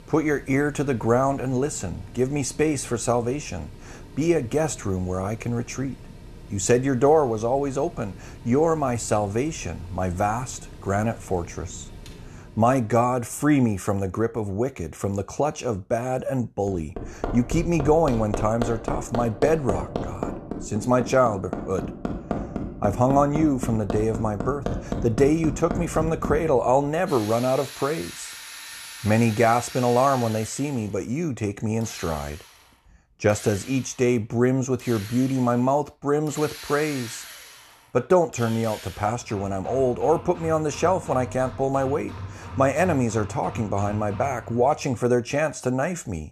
put your ear to the ground and listen give me space for salvation be a guest room where I can retreat you said your door was always open you're my salvation my vast granite fortress my God, free me from the grip of wicked, from the clutch of bad and bully. You keep me going when times are tough, my bedrock, God, since my childhood. I've hung on you from the day of my birth, the day you took me from the cradle. I'll never run out of praise. Many gasp in alarm when they see me, but you take me in stride. Just as each day brims with your beauty, my mouth brims with praise. But don't turn me out to pasture when I'm old or put me on the shelf when I can't pull my weight. My enemies are talking behind my back, watching for their chance to knife me.